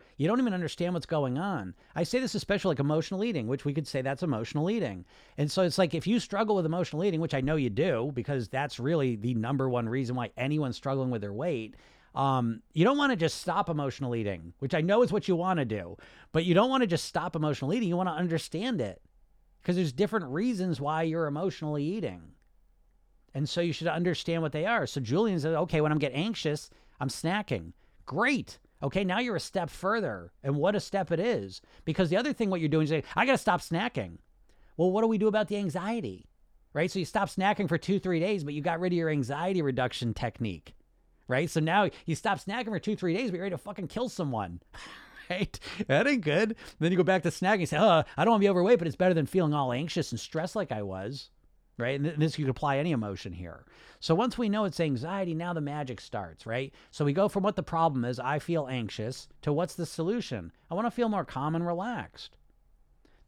you don't even understand what's going on i say this especially like emotional eating which we could say that's emotional eating and so it's like if you struggle with emotional eating which i know you do because that's really the number one reason why anyone's struggling with their weight um, you don't want to just stop emotional eating which i know is what you want to do but you don't want to just stop emotional eating you want to understand it because there's different reasons why you're emotionally eating and so you should understand what they are so julian said okay when i'm get anxious I'm snacking. Great. Okay, now you're a step further. And what a step it is. Because the other thing what you're doing is, I gotta stop snacking. Well, what do we do about the anxiety? Right. So you stop snacking for two, three days, but you got rid of your anxiety reduction technique. Right. So now you stop snacking for two, three days, but you're ready to fucking kill someone. right? That ain't good. And then you go back to snacking and say, uh, I don't want to be overweight, but it's better than feeling all anxious and stressed like I was. Right. And this you could apply any emotion here. So once we know it's anxiety, now the magic starts, right? So we go from what the problem is, I feel anxious, to what's the solution? I want to feel more calm and relaxed